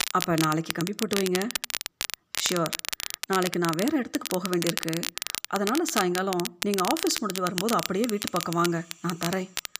அப்போ நாளைக்கு கம்பி போட்டு வைங்க ஷியோர் நாளைக்கு நான் வேறு இடத்துக்கு போக வேண்டியிருக்கு அதனால் சாயங்காலம் நீங்கள் ஆஃபீஸ் முடிஞ்சு வரும்போது அப்படியே வீட்டு பக்கம் வாங்க நான்